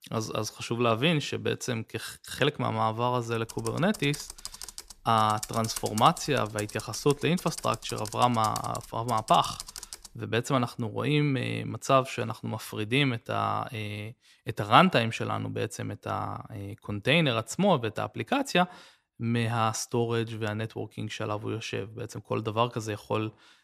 אז, אז חשוב להבין שבעצם כחלק מהמעבר הזה לקוברנטיס, הטרנספורמציה וההתייחסות לאינפרסטרקט שעברה מה, מה, מהפך. ובעצם אנחנו רואים מצב שאנחנו מפרידים את, ה, את הרנטיים שלנו, בעצם את הקונטיינר עצמו ואת האפליקציה, מהסטורג' והנטוורקינג שעליו הוא יושב. בעצם כל דבר כזה יכול